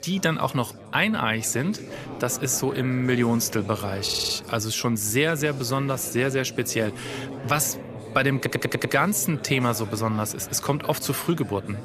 die dann auch noch Eich sind, das ist so im Millionstelbereich. Also schon sehr, sehr besonders, sehr, sehr speziell. Was bei dem ganzen Thema so besonders ist, es kommt oft zu Frühgeburten,